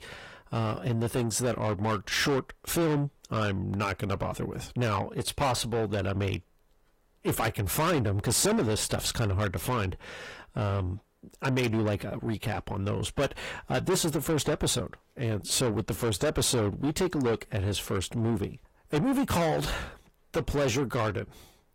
uh, and the things that are marked short film, I'm not going to bother with. Now, it's possible that I may, if I can find them, because some of this stuff's kind of hard to find, um, I may do like a recap on those. But uh, this is the first episode. And so, with the first episode, we take a look at his first movie, a movie called The Pleasure Garden.